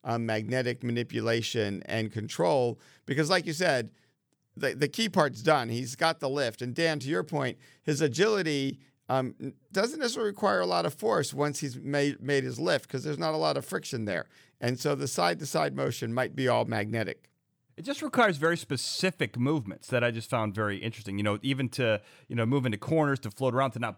um, magnetic manipulation and control. Because, like you said, the, the key part's done. He's got the lift. And, Dan, to your point, his agility. Doesn't necessarily require a lot of force once he's made made his lift because there's not a lot of friction there, and so the side-to-side motion might be all magnetic. It just requires very specific movements that I just found very interesting. You know, even to you know move into corners, to float around, to not